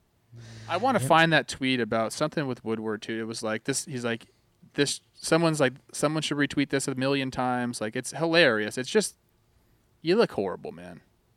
I want to yep. find that tweet about something with Woodward too. It was like this he's like this someone's like someone should retweet this a million times. Like it's hilarious. It's just you look horrible, man.